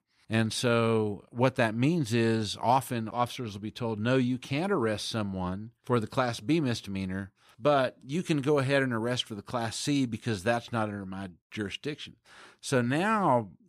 And so, what that means is often officers will be told, "No, you can't arrest someone for the Class B misdemeanor, but you can go ahead and arrest for the Class C because that's not under my jurisdiction." So now,